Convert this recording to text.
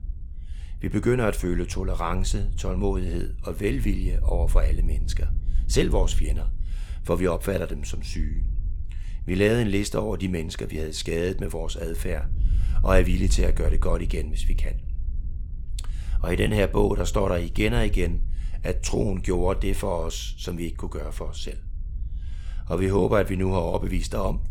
Vi begynder at føle tolerance, tålmodighed og velvilje over for alle mennesker, selv vores fjender, for vi opfatter dem som syge. Vi lavede en liste over de mennesker, vi havde skadet med vores adfærd, og er villige til at gøre det godt igen, hvis vi kan. Og i den her bog, der står der igen og igen, at troen gjorde det for os, som vi ikke kunne gøre for os selv. Og vi håber, at vi nu har overbevist dig om,